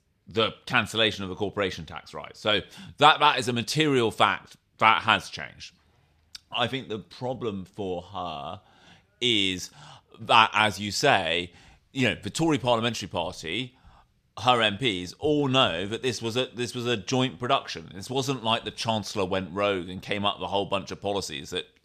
the cancellation of the corporation tax right so that that is a material fact that has changed i think the problem for her is that as you say you know the tory parliamentary party her MPs all know that this was a this was a joint production. This wasn't like the Chancellor went rogue and came up with a whole bunch of policies that